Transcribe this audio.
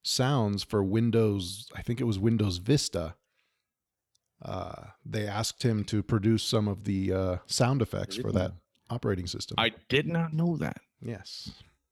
sounds for Windows I think it was Windows Vista uh, they asked him to produce some of the uh, sound effects for that know. operating system I did not know that yes